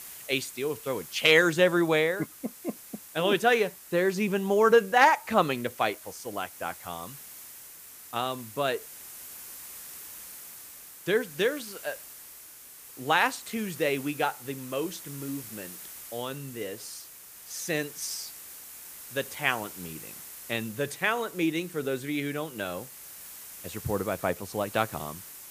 Ace Steel was throwing chairs everywhere. and let me tell you, there's even more to that coming to fightfulselect.com. Um, but there's, there's a, last Tuesday, we got the most movement on this since the talent meeting. And the talent meeting, for those of you who don't know, as reported by FightfulSelect.com,